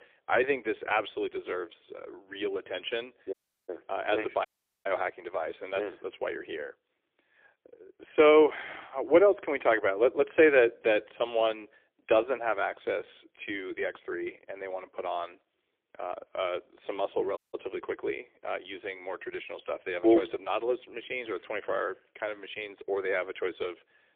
I think this absolutely deserves uh, real attention. Yeah. Uh, as Thanks. a biohacking device, and that's yeah. that's why you're here. So, uh, what else can we talk about? Let, let's say that that someone doesn't have access to the x3 and they want to put on uh, uh, some muscle relatively quickly uh, using more traditional stuff. they have well, a choice of Nautilus machines or 24hour kind of machines or they have a choice of